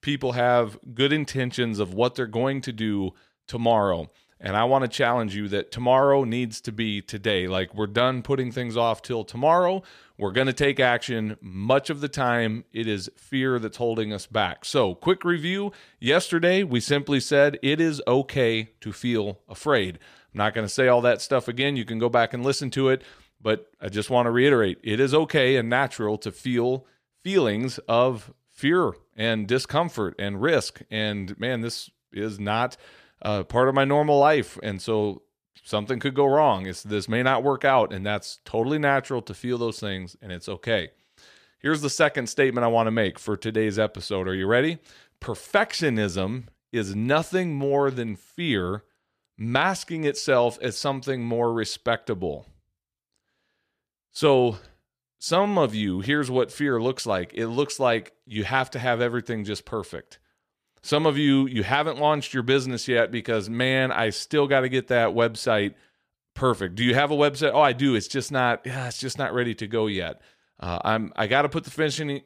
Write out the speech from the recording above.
people have good intentions of what they're going to do tomorrow. And I want to challenge you that tomorrow needs to be today. Like we're done putting things off till tomorrow. We're going to take action. Much of the time, it is fear that's holding us back. So, quick review. Yesterday, we simply said it is okay to feel afraid. I'm not going to say all that stuff again. You can go back and listen to it. But I just want to reiterate it is okay and natural to feel feelings of fear and discomfort and risk. And man, this is not. Uh, part of my normal life. And so something could go wrong. It's, this may not work out. And that's totally natural to feel those things and it's okay. Here's the second statement I want to make for today's episode. Are you ready? Perfectionism is nothing more than fear masking itself as something more respectable. So, some of you, here's what fear looks like it looks like you have to have everything just perfect. Some of you, you haven't launched your business yet because, man, I still got to get that website perfect. Do you have a website? Oh, I do. It's just not. Yeah, it's just not ready to go yet. Uh, I'm. I got to put the